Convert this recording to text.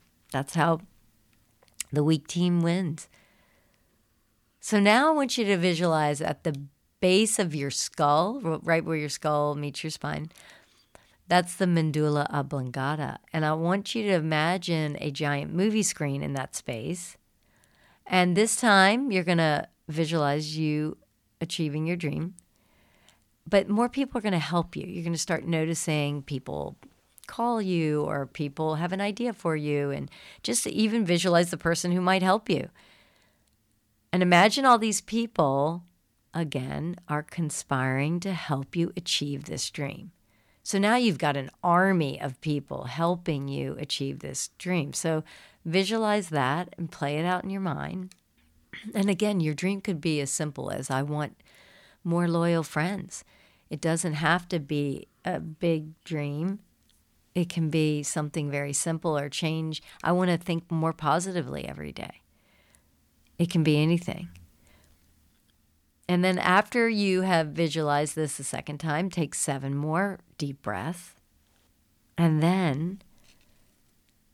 That's how the weak team wins. So now I want you to visualize at the base of your skull, right where your skull meets your spine. That's the mandula oblongata, and I want you to imagine a giant movie screen in that space. And this time, you're gonna visualize you achieving your dream. But more people are gonna help you. You're gonna start noticing people call you or people have an idea for you, and just to even visualize the person who might help you. And imagine all these people, again, are conspiring to help you achieve this dream. So now you've got an army of people helping you achieve this dream. So visualize that and play it out in your mind. And again, your dream could be as simple as I want more loyal friends. It doesn't have to be a big dream, it can be something very simple or change. I want to think more positively every day. It can be anything. And then, after you have visualized this a second time, take seven more deep breaths. And then